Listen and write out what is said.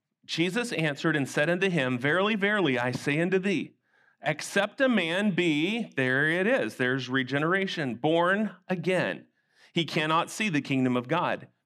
Jesus answered and said unto him, Verily, verily, I say unto thee, except a man be, there it is, there's regeneration, born again, he cannot see the kingdom of God.